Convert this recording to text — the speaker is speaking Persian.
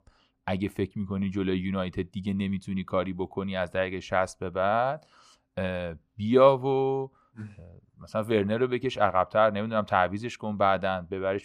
اگه فکر میکنی جلوی یونایتد دیگه نمیتونی کاری بکنی از دقیقه 60 به بعد بیا و مثلا ورنر رو بکش عقبتر نمیدونم تعویضش کن بعدا